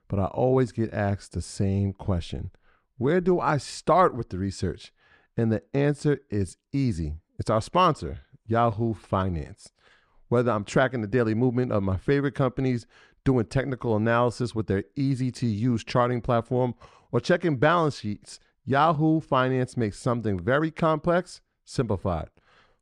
But I always get asked the same question Where do I start with the research? And the answer is easy. It's our sponsor, Yahoo Finance. Whether I'm tracking the daily movement of my favorite companies, doing technical analysis with their easy to use charting platform, or checking balance sheets, Yahoo Finance makes something very complex, simplified.